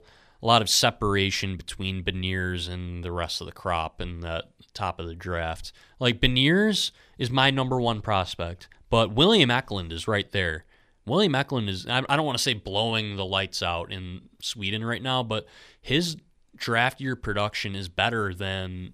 a lot of separation between Beneers and the rest of the crop and the top of the draft. Like, Beneers is my number one prospect, but William Eklund is right there. William Eklund is, I don't want to say blowing the lights out in Sweden right now, but his... Draft year production is better than